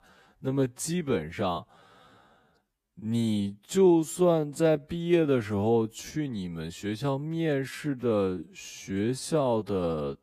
，那么基本上你就算在毕业的时候去你们学校面试的学校的